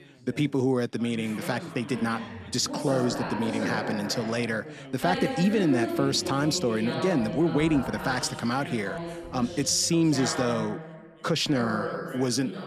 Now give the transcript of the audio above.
The people who were at the meeting, the fact that they did not disclose that the meeting happened until later, the fact that even in that first time story, and again, we're waiting for the facts to come out here, um, it seems as though Kushner wasn't